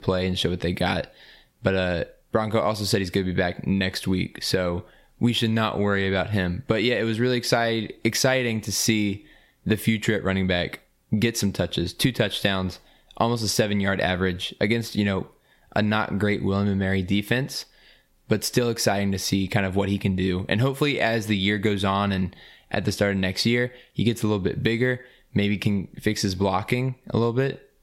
play and show what they got but uh bronco also said he's gonna be back next week so we should not worry about him but yeah it was really exciting exciting to see the future at running back get some touches two touchdowns almost a seven yard average against you know a not great william and mary defense but still exciting to see kind of what he can do, and hopefully as the year goes on and at the start of next year he gets a little bit bigger, maybe can fix his blocking a little bit.